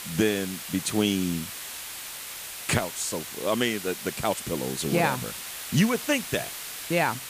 than between couch sofa. I mean the, the couch pillows or whatever. Yeah. You would think that. Yeah.